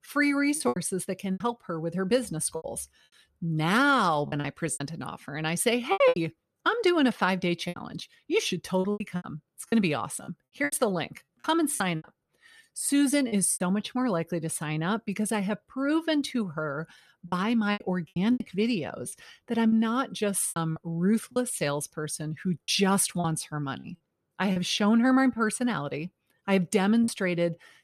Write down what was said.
Free resources that can help her with her business goals. Now, when I present an offer and I say, Hey, I'm doing a five day challenge, you should totally come. It's going to be awesome. Here's the link. Come and sign up. Susan is so much more likely to sign up because I have proven to her by my organic videos that I'm not just some ruthless salesperson who just wants her money. I have shown her my personality. I've demonstrated